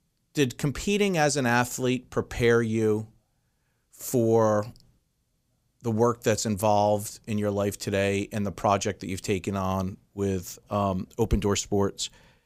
Did competing as an athlete prepare you for the work that's involved in your life today and the project that you've taken on with um, Open Door Sports?